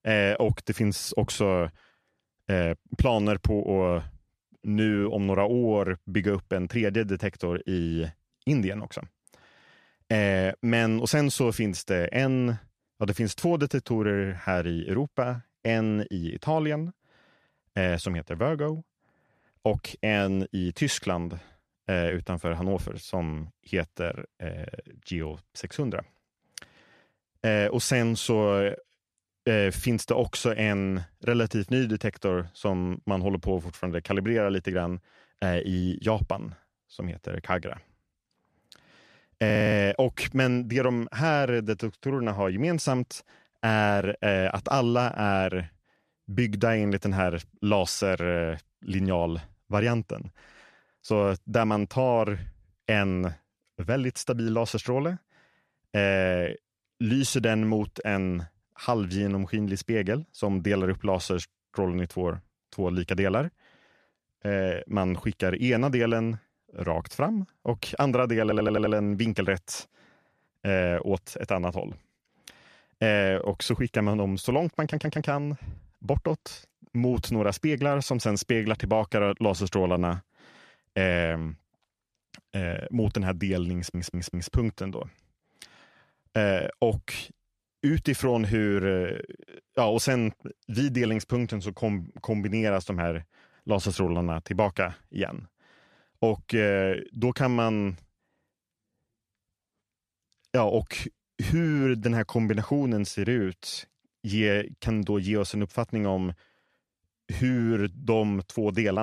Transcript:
Eh, och det finns också eh, planer på att nu om några år bygga upp en tredje detektor i Indien också. Men och sen så finns det en. Ja, det finns två detektorer här i Europa, en i Italien eh, som heter Virgo och en i Tyskland eh, utanför Hannover som heter eh, Geo 600. Eh, och sen så eh, finns det också en relativt ny detektor som man håller på att fortfarande kalibrera lite grann eh, i Japan som heter Kagra. Eh, och, men det de här detektorerna har gemensamt är eh, att alla är byggda enligt den här laserlinjalvarianten. Eh, Så där man tar en väldigt stabil laserstråle, eh, lyser den mot en halvgenomskinlig spegel som delar upp laserstrålen i två, två lika delar. Eh, man skickar ena delen rakt fram och andra delen vinkelrätt åt ett annat håll. Eh, och så skickar man dem så långt man kan bortåt mot några speglar som sedan speglar tillbaka laserstrålarna eh, eh, mot den här delningspunkten. då. Eh, och utifrån hur... Ja, och sen Vid delningspunkten så kom, kombineras de här laserstrålarna tillbaka igen. Och eh, då kan man... ja och hur den här kombinationen ser ut ge, kan då ge oss en uppfattning om hur de två